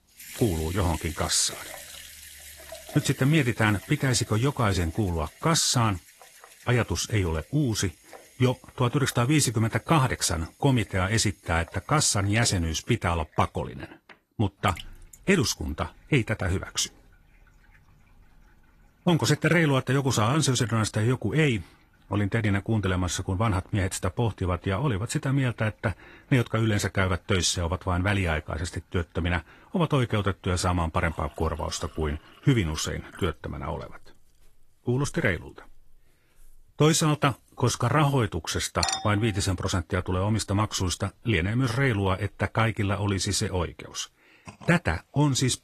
kuuluu johonkin kassaan. Nyt sitten mietitään, pitäisikö jokaisen kuulua kassaan. Ajatus ei ole uusi. Jo 1958 komitea esittää, että kassan jäsenyys pitää olla pakollinen, mutta eduskunta ei tätä hyväksy. Onko sitten reilua, että joku saa ansiosidonnaista ja joku ei? Olin tedinä kuuntelemassa, kun vanhat miehet sitä pohtivat ja olivat sitä mieltä, että ne, jotka yleensä käyvät töissä ovat vain väliaikaisesti työttöminä, ovat oikeutettuja saamaan parempaa korvausta kuin hyvin usein työttömänä olevat. Kuulosti reilulta. Toisaalta koska rahoituksesta vain viitisen prosenttia tulee omista maksuista, lienee myös reilua, että kaikilla olisi se oikeus. Tätä on siis